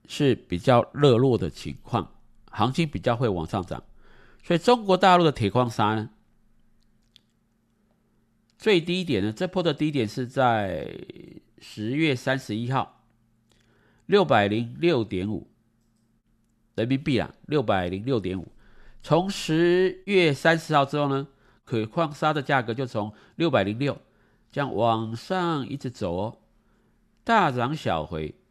是比较热络的情况，行情比较会往上涨，所以中国大陆的铁矿砂呢最低一点呢，这波的低点是在十月三十一号。六百零六点五人民币啦、啊，六百零六点五。从十月三十号之后呢，可矿砂的价格就从六百零六，样往上一直走哦，大涨小回